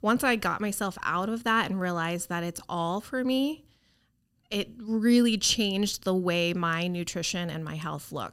once I got myself out of that and realized that it's all for me, it really changed the way my nutrition and my health